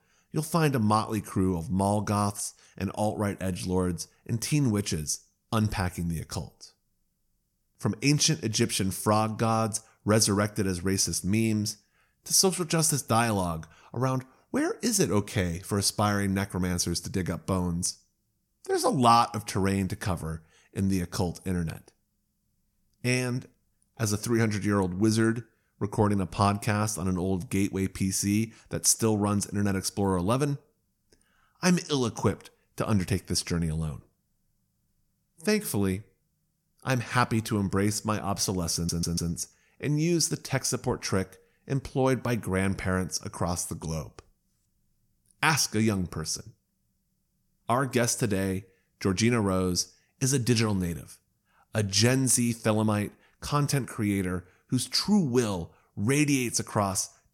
you'll find a motley crew of mall goths and alt-right edge lords and teen witches unpacking the occult. From ancient Egyptian frog gods resurrected as racist memes to social justice dialogue around where is it okay for aspiring necromancers to dig up bones, there's a lot of terrain to cover in the occult internet. And as a 300 year old wizard recording a podcast on an old Gateway PC that still runs Internet Explorer 11, I'm ill equipped to undertake this journey alone. Thankfully, I'm happy to embrace my obsolescence and use the tech support trick employed by grandparents across the globe. Ask a young person. Our guest today, Georgina Rose, is a digital native, a Gen Z Thelemite. Content creator whose true will radiates across